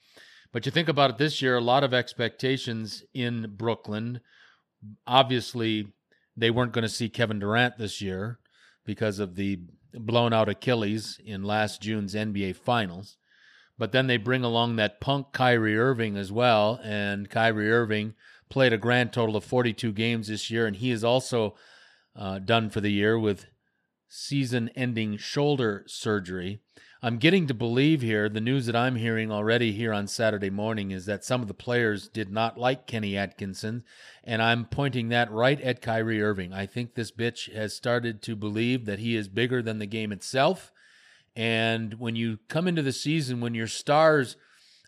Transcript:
But you think about it this year, a lot of expectations in Brooklyn. Obviously, they weren't going to see Kevin Durant this year because of the Blown out Achilles in last June's NBA Finals. But then they bring along that punk Kyrie Irving as well. And Kyrie Irving played a grand total of 42 games this year. And he is also uh, done for the year with season ending shoulder surgery. I'm getting to believe here, the news that I'm hearing already here on Saturday morning is that some of the players did not like Kenny Atkinson, and I'm pointing that right at Kyrie Irving. I think this bitch has started to believe that he is bigger than the game itself. And when you come into the season when your stars